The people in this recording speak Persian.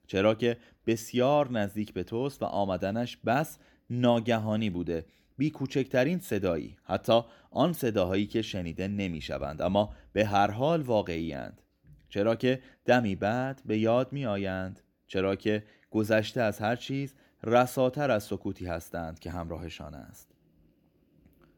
چرا که بسیار نزدیک به توست و آمدنش بس ناگهانی بوده بی کوچکترین صدایی حتی آن صداهایی که شنیده نمی شوند اما به هر حال واقعی هند. چرا که دمی بعد به یاد می آیند چرا که گذشته از هر چیز رساتر از سکوتی هستند که همراهشان است